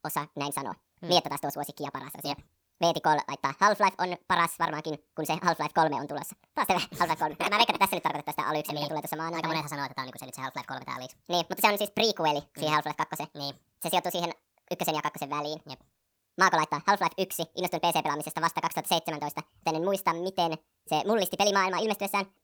osa näin sanoa. Hmm. Niin, että taas tuo suosikki ja paras asia. Yep. laittaa, Half-Life on paras varmaankin, kun se Half-Life 3 on tulossa. Taas tämä Half-Life 3. mutta mä veikkaan, että tässä nyt tarkoitetaan sitä aluksia, mikä niin. tulee tuossa maan. Aika päin. monethan sanoo, että tämä on niin kuin se, nyt se Half-Life 3 tai Alyx. Niin, mutta se on siis pre mm. siihen Half-Life 2. Se. Niin. Se sijoittuu siihen... Ykkösen ja kakkosen väliin. Jep. Maako laittaa Half-Life 1? Innostuin PC-pelaamisesta vasta 2017, joten en muista miten se mullisti pelimaailmaa ilmestyessään